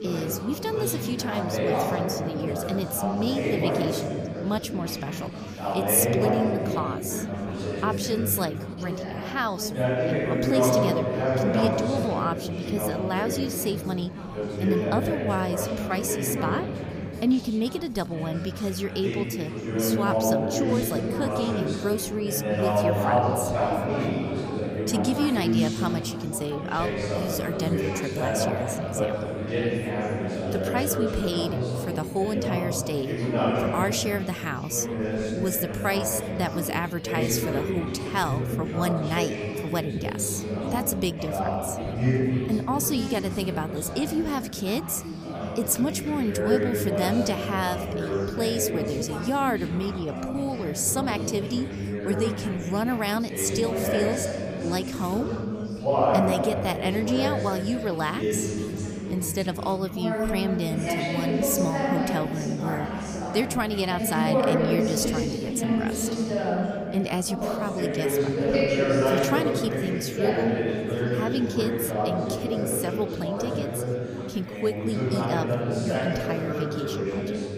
Is we've done this a few times with friends through the years, and it's made the vacation much more special. It's splitting the costs. Options like renting a house or you know a place together can be a doable option because it allows you to save money in an otherwise pricey spot, and you can make it a double win because you're able to swap some chores like cooking and groceries with your friends. To give you an idea of how much you can save, I'll use our Denver trip last year as an example. The price we paid for the whole entire stay for our share of the house was the price that was advertised for the hotel for one night for wedding guests. That's a big difference. And also, you got to think about this. If you have kids, it's much more enjoyable for them to have a place where there's a yard or maybe a pool or some activity where they can run around. It still feels like home and they get that energy out while you relax. Instead of all of you crammed into one small hotel room where they're trying to get outside and you're just trying to get some rest. And as you probably guessed by now, if you're trying to keep things frugal, having kids and getting several plane tickets can quickly eat up your entire vacation budget.